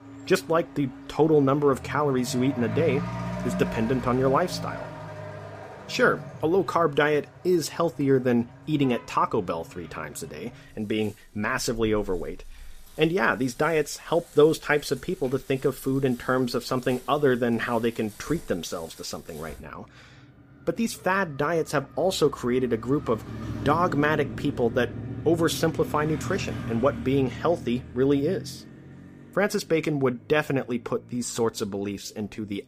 just like the total number of calories you eat in a day is dependent on your lifestyle. Sure, a low carb diet is healthier than eating at Taco Bell three times a day and being massively overweight. And yeah, these diets help those types of people to think of food in terms of something other than how they can treat themselves to something right now. But these fad diets have also created a group of dogmatic people that oversimplify nutrition and what being healthy really is. Francis Bacon would definitely put these sorts of beliefs into the